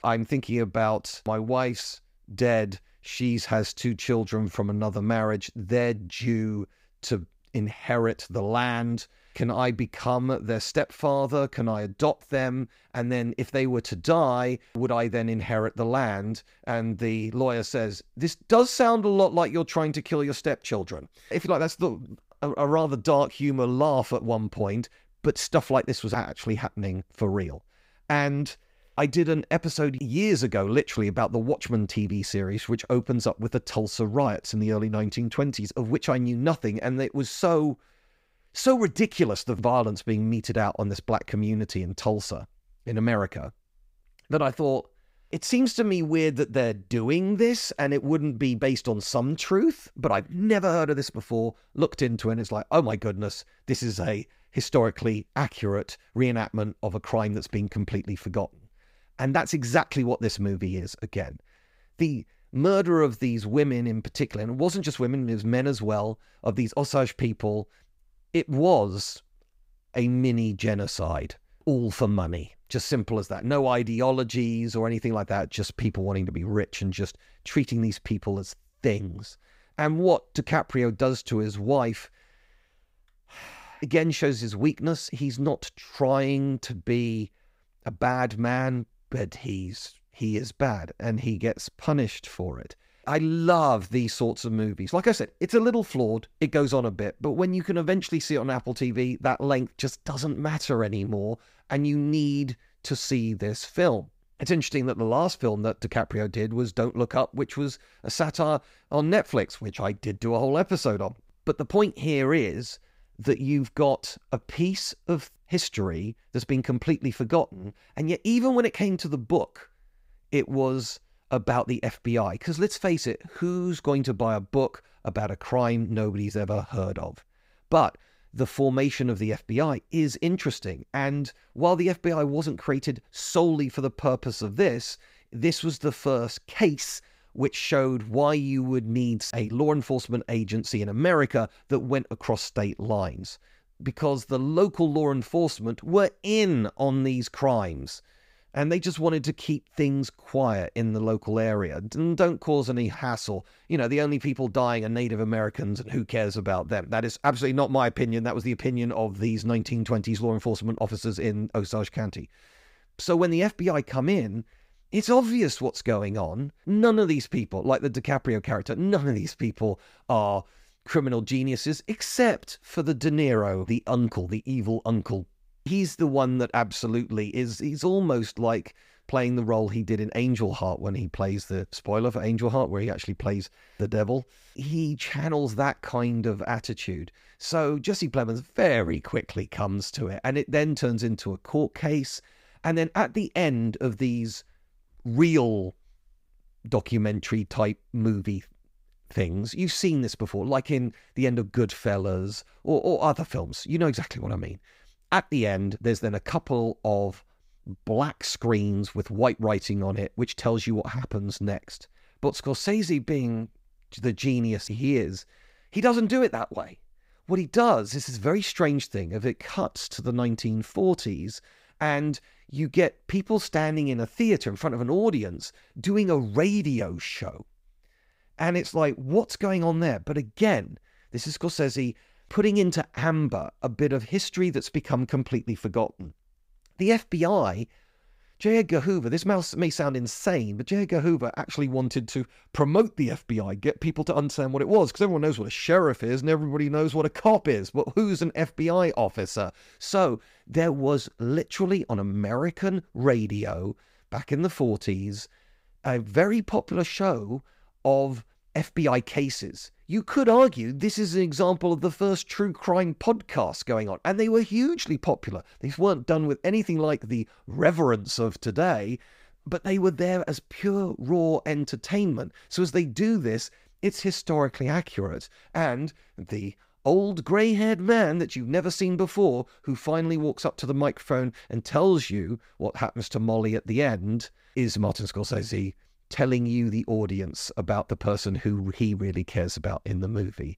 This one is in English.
I'm thinking about my wife's dead, She has two children from another marriage. They're due to Inherit the land. Can I become their stepfather? Can I adopt them? And then, if they were to die, would I then inherit the land? And the lawyer says, "This does sound a lot like you're trying to kill your stepchildren." If you like, that's the a, a rather dark humor laugh at one point. But stuff like this was actually happening for real, and. I did an episode years ago, literally, about the Watchmen TV series, which opens up with the Tulsa riots in the early 1920s, of which I knew nothing. And it was so, so ridiculous the violence being meted out on this black community in Tulsa, in America, that I thought, it seems to me weird that they're doing this and it wouldn't be based on some truth. But I've never heard of this before, looked into it, and it's like, oh my goodness, this is a historically accurate reenactment of a crime that's been completely forgotten. And that's exactly what this movie is again. The murder of these women in particular, and it wasn't just women, it was men as well, of these Osage people. It was a mini genocide, all for money. Just simple as that. No ideologies or anything like that, just people wanting to be rich and just treating these people as things. And what DiCaprio does to his wife again shows his weakness. He's not trying to be a bad man. But he's he is bad, and he gets punished for it. I love these sorts of movies. Like I said, it's a little flawed. It goes on a bit, but when you can eventually see it on Apple TV, that length just doesn't matter anymore, and you need to see this film. It's interesting that the last film that DiCaprio did was Don't Look up, which was a satire on Netflix, which I did do a whole episode on. But the point here is, that you've got a piece of history that's been completely forgotten. And yet, even when it came to the book, it was about the FBI. Because let's face it, who's going to buy a book about a crime nobody's ever heard of? But the formation of the FBI is interesting. And while the FBI wasn't created solely for the purpose of this, this was the first case which showed why you would need a law enforcement agency in america that went across state lines because the local law enforcement were in on these crimes and they just wanted to keep things quiet in the local area and don't cause any hassle. you know, the only people dying are native americans and who cares about them? that is absolutely not my opinion. that was the opinion of these 1920s law enforcement officers in osage county. so when the fbi come in, it's obvious what's going on. None of these people, like the DiCaprio character, none of these people are criminal geniuses, except for the De Niro, the uncle, the evil uncle. He's the one that absolutely is. He's almost like playing the role he did in Angel Heart when he plays the spoiler for Angel Heart, where he actually plays the devil. He channels that kind of attitude. So Jesse Clemens very quickly comes to it, and it then turns into a court case. And then at the end of these. Real documentary type movie things. You've seen this before, like in the end of Goodfellas or, or other films. You know exactly what I mean. At the end, there's then a couple of black screens with white writing on it, which tells you what happens next. But Scorsese, being the genius he is, he doesn't do it that way. What he does is this very strange thing of it cuts to the 1940s. And you get people standing in a theater in front of an audience doing a radio show. And it's like, what's going on there? But again, this is Scorsese putting into amber a bit of history that's become completely forgotten. The FBI. J. Edgar Hoover, this may sound insane, but J. Edgar Hoover actually wanted to promote the FBI, get people to understand what it was, because everyone knows what a sheriff is and everybody knows what a cop is, but who's an FBI officer? So there was literally on American radio back in the 40s a very popular show of FBI cases. You could argue this is an example of the first true crime podcast going on, and they were hugely popular. These weren't done with anything like the reverence of today, but they were there as pure raw entertainment. So, as they do this, it's historically accurate. And the old grey haired man that you've never seen before, who finally walks up to the microphone and tells you what happens to Molly at the end, is Martin Scorsese telling you the audience about the person who he really cares about in the movie.